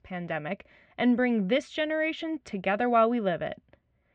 pandemic and bring this generation together while we live it.